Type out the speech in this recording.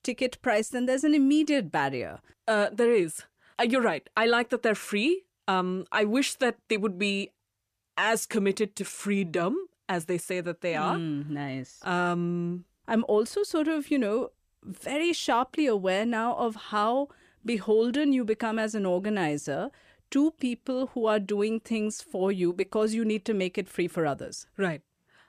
ticket price, then there's an immediate barrier. Uh, there is. Uh, you're right. I like that they're free. Um, I wish that they would be as committed to freedom as they say that they are. Mm, nice. Um, I'm also sort of, you know, very sharply aware now of how beholden you become as an organizer to people who are doing things for you because you need to make it free for others. Right.